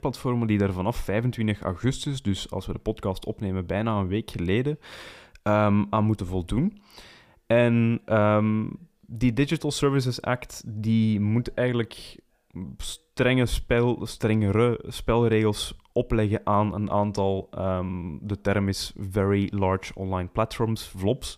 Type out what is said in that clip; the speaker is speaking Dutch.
die daar vanaf 25 augustus. dus als we de podcast opnemen, bijna een week geleden. Um, aan moeten voldoen. En um, die Digital Services Act. Die moet eigenlijk strenge spel, strengere spelregels opleggen. aan een aantal. Um, de term is Very Large Online Platforms. VLOPS,